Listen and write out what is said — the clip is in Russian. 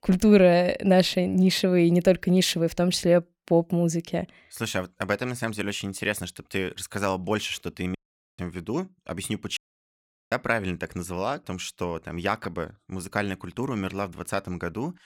культура нашей нишевой, и не только нишевой, в том числе поп-музыке. Слушай, а вот об этом на самом деле очень интересно, чтобы ты рассказала больше, что ты имеешь этим в виду. Объясню, почему. да, правильно так назвала, о том, что там якобы музыкальная культура умерла в 2020 году.